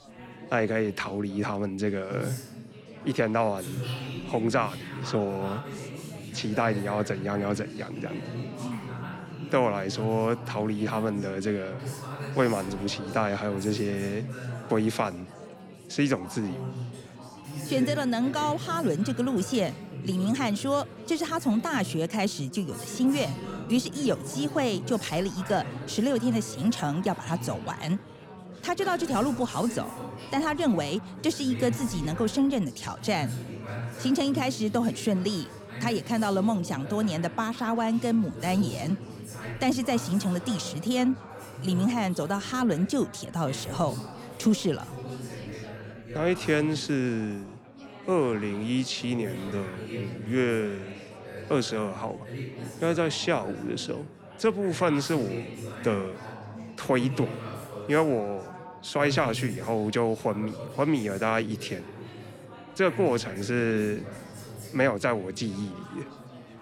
，那也可以逃离他们这个一天到晚轰炸你，说期待你要怎样要怎样这样子。对我来说，逃离他们的这个未满足期待，还有这些规范，是一种自由。选择了能高哈伦这个路线，李明翰说：“这是他从大学开始就有的心愿。”于是，一有机会就排了一个十六天的行程，要把它走完。他知道这条路不好走，但他认为这是一个自己能够胜任的挑战。行程一开始都很顺利，他也看到了梦想多年的巴沙湾跟牡丹岩。但是在行程的第十天，李明翰走到哈伦旧铁道的时候出事了。那一天是二零一七年的五月二十二号吧，应该在下午的时候。这部分是我的推断，因为我摔下去以后就昏迷，昏迷了大概一天。这个过程是没有在我记忆里的